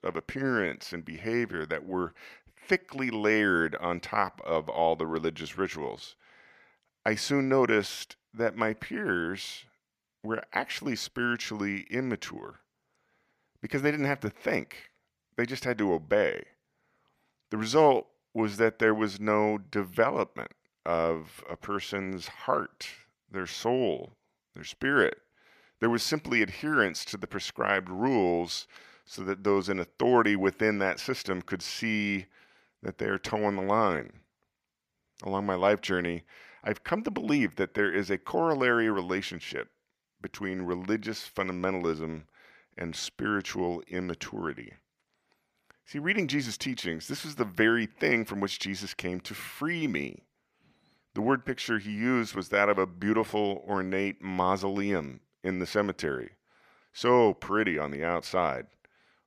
of appearance and behavior that were. Thickly layered on top of all the religious rituals, I soon noticed that my peers were actually spiritually immature because they didn't have to think, they just had to obey. The result was that there was no development of a person's heart, their soul, their spirit. There was simply adherence to the prescribed rules so that those in authority within that system could see. That they are toe on the line. Along my life journey, I've come to believe that there is a corollary relationship between religious fundamentalism and spiritual immaturity. See, reading Jesus' teachings, this is the very thing from which Jesus came to free me. The word picture he used was that of a beautiful, ornate mausoleum in the cemetery. So pretty on the outside,